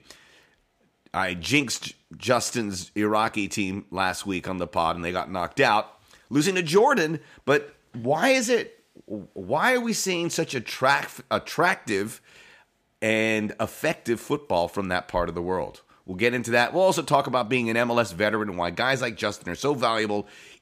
i jinxed justin's iraqi team last week on the pod and they got knocked out losing to jordan but why is it why are we seeing such a track attractive and effective football from that part of the world we'll get into that we'll also talk about being an mls veteran and why guys like justin are so valuable